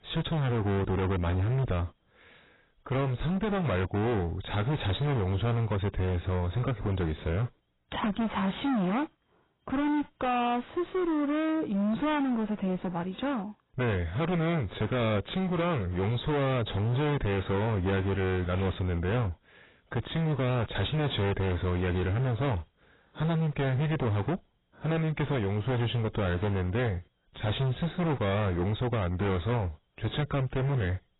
실천하려고 노력을 많이 합니다. 그럼 상대방 말고 자기 자신을 용서하는 것에 대해서 생각해 본적 있어요? 자기 자신이요? 그러니까 스스로를 용서하는 것에 대해서 말이죠. 네, 하루는 제가 친구랑 용서와 정죄에 대해서 이야기를 나누었었는데요. 그 친구가 자신의 죄에 대해서 이야기를 하면서 하나님께 회개도 하고 하나님께서 용서해 주신 것도 알겠는데 자신 스스로가 용서가 안 되어서 죄책감 때문에